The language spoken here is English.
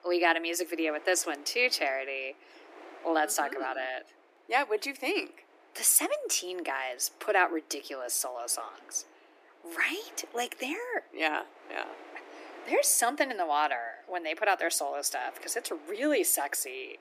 we got a music video with this one too charity well let's mm-hmm. talk about it yeah what do you think the 17 guys put out ridiculous solo songs, right? Like they're. Yeah, yeah. There's something in the water when they put out their solo stuff because it's really sexy.